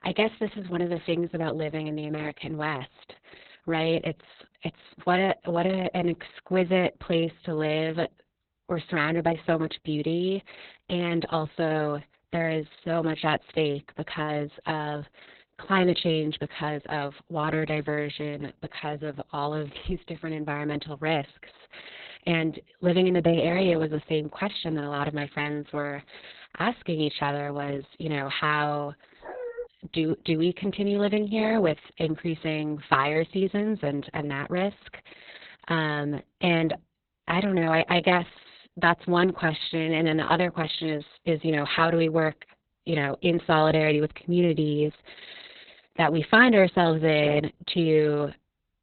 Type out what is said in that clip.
I guess this is one of the things about living in the American West, right? It's it's what a what a, an exquisite place to live. We're surrounded by so much beauty, and also there is so much at stake because of climate change, because of water diversion, because of all of these different environmental risks. And living in the Bay Area was the same question that a lot of my friends were asking each other: was you know how do do we continue living here with increasing fire seasons and and that risk um, and I don't know. I, I guess that's one question. And then the other question is, is, you know, how do we work, you know, in solidarity with communities that we find ourselves in to,